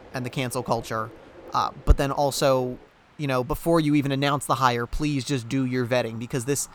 and the cancel culture. Uh, but then also, you know, before you even announce the hire, please just do your vetting because this